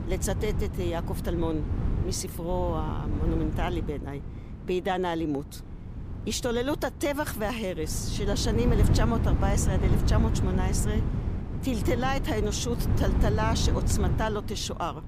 לצטט את יעקב טלמון מספרו המונומנטלי בעיניי, בעידן האלימות. השתוללות הטבח וההרס של השנים 1914 עד 1918 טלטלה את האנושות טלטלה שעוצמתה לא תשוער.